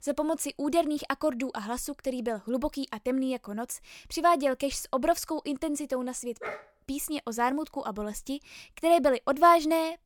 Za pomoci úderných akordů a hlasu, který byl hluboký a temný jako noc, přiváděl Cash s obrovskou intenzitou na svět Písně o zármutku a bolesti, které byly odvážné,